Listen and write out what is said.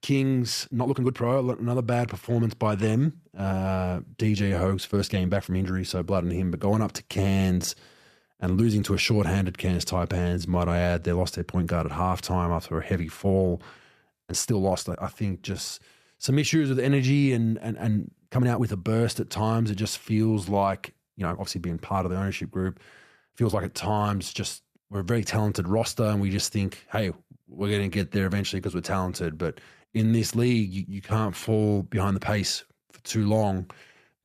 Kings not looking good, pro. Another bad performance by them. Uh, DJ Hogue's first game back from injury, so blood on him. But going up to Cairns and losing to a shorthanded Cairns Taipans, might I add they lost their point guard at halftime after a heavy fall and still lost. I, I think just some issues with energy and, and and coming out with a burst at times. It just feels like, you know, obviously being part of the ownership group, feels like at times just we're a very talented roster and we just think, hey, we're going to get there eventually because we're talented, but in this league, you, you can't fall behind the pace for too long.